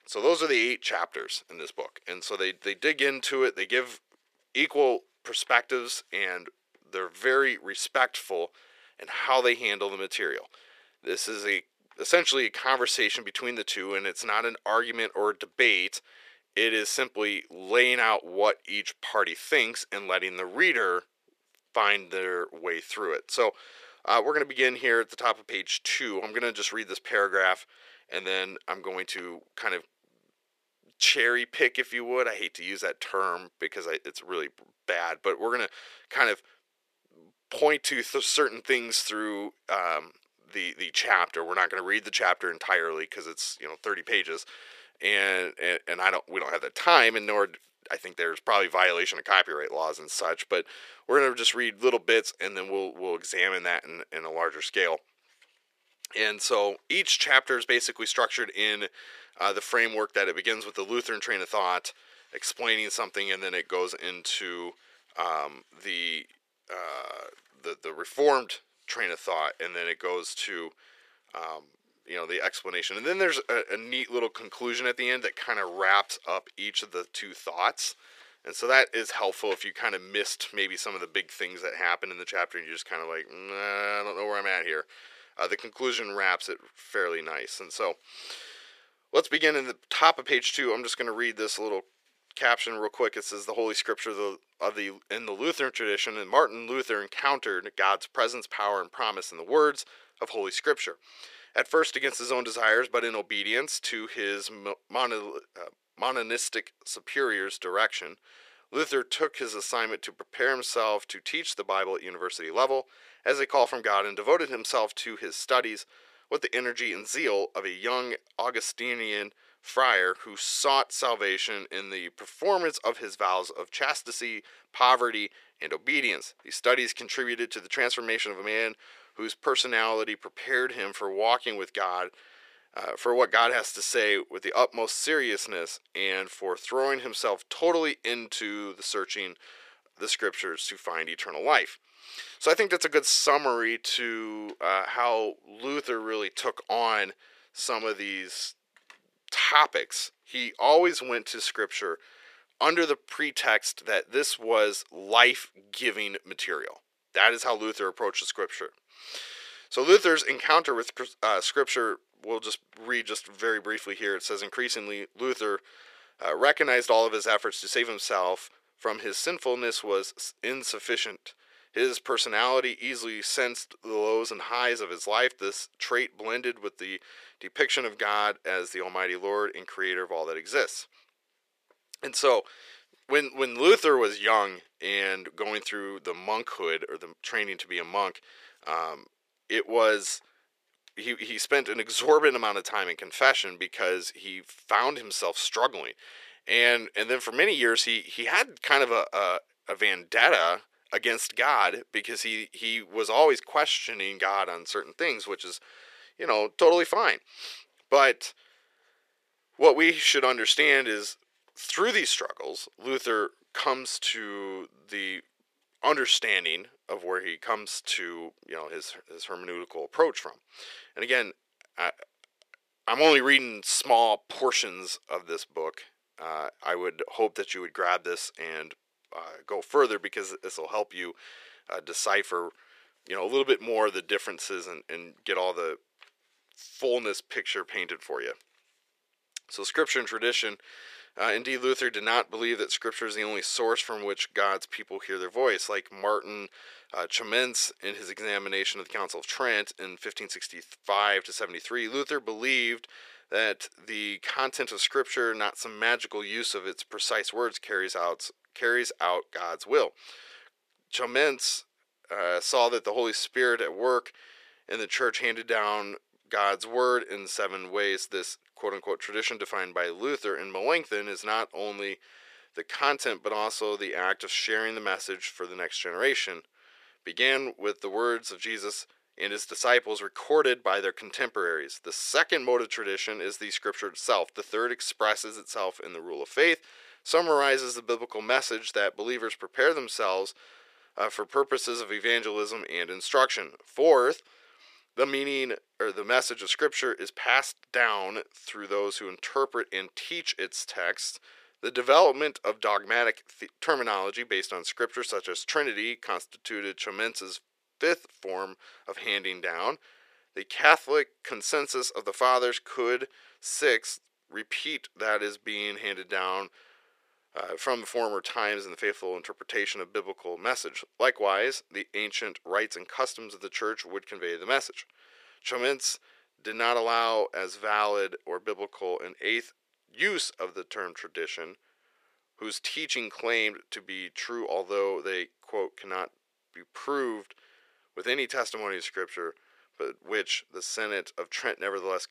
so those are the eight chapters in this book and so they, they dig into it they give equal perspectives and they're very respectful in how they handle the material this is a essentially a conversation between the two, and it's not an argument or a debate. It is simply laying out what each party thinks and letting the reader find their way through it. So, uh, we're going to begin here at the top of page two. I'm going to just read this paragraph, and then I'm going to kind of cherry pick, if you would. I hate to use that term because I, it's really bad, but we're going to kind of point to th- certain things through. Um, the the chapter we're not going to read the chapter entirely because it's you know thirty pages and, and and I don't we don't have the time and nor d- I think there's probably violation of copyright laws and such but we're going to just read little bits and then we'll we'll examine that in, in a larger scale and so each chapter is basically structured in uh, the framework that it begins with the Lutheran train of thought explaining something and then it goes into um, the uh, the the Reformed Train of thought, and then it goes to, um, you know, the explanation. And then there's a, a neat little conclusion at the end that kind of wraps up each of the two thoughts. And so that is helpful if you kind of missed maybe some of the big things that happened in the chapter and you're just kind of like, nah, I don't know where I'm at here. Uh, the conclusion wraps it fairly nice. And so let's begin in the top of page two. I'm just going to read this little caption real quick it says the holy scripture of the, of the in the lutheran tradition and martin luther encountered god's presence power and promise in the words of holy scripture. at first against his own desires but in obedience to his mononistic uh, superior's direction luther took his assignment to prepare himself to teach the bible at university level as a call from god and devoted himself to his studies with the energy and zeal of a young augustinian. Friar who sought salvation in the performance of his vows of chastity, poverty, and obedience. These studies contributed to the transformation of a man whose personality prepared him for walking with God, uh, for what God has to say with the utmost seriousness, and for throwing himself totally into the searching the scriptures to find eternal life. So I think that's a good summary to uh, how Luther really took on some of these. Topics, he always went to scripture under the pretext that this was life giving material. That is how Luther approached the scripture. So, Luther's encounter with uh, scripture, we'll just read just very briefly here. It says, increasingly, Luther uh, recognized all of his efforts to save himself from his sinfulness was insufficient. His personality easily sensed the lows and highs of his life. This trait blended with the depiction of God as the Almighty Lord and creator of all that exists and so when when Luther was young and going through the monkhood or the training to be a monk um, it was he he spent an exorbitant amount of time in confession because he found himself struggling and and then for many years he he had kind of a a, a vendetta against God because he he was always questioning God on certain things which is, you know, totally fine. But what we should understand is through these struggles, Luther comes to the understanding of where he comes to, you know, his his hermeneutical approach from. And again, I, I'm only reading small portions of this book. Uh, I would hope that you would grab this and uh, go further because this will help you uh, decipher, you know, a little bit more of the differences and, and get all the. Fullness picture painted for you. So, scripture and tradition. Uh, indeed, Luther did not believe that scripture is the only source from which God's people hear their voice. Like Martin uh, Chaments in his examination of the Council of Trent in 1565 to 73, Luther believed that the content of scripture, not some magical use of its precise words, carries out, carries out God's will. Chaments uh, saw that the Holy Spirit at work in the church handed down. God's word in seven ways. This quote unquote tradition defined by Luther and Melanchthon is not only the content but also the act of sharing the message for the next generation. Began with the words of Jesus and his disciples recorded by their contemporaries. The second mode of tradition is the scripture itself. The third expresses itself in the rule of faith, summarizes the biblical message that believers prepare themselves uh, for purposes of evangelism and instruction. Fourth, the meaning or the message of Scripture is passed down through those who interpret and teach its texts. The development of dogmatic th- terminology based on Scripture, such as Trinity, constituted Chomitz's fifth form of handing down. The Catholic consensus of the Fathers could six repeat that is being handed down. Uh, from former times and the faithful interpretation of biblical message likewise the ancient rites and customs of the church would convey the message thomists did not allow as valid or biblical an eighth use of the term tradition whose teaching claimed to be true although they quote cannot be proved with any testimony of scripture but which the senate of trent nevertheless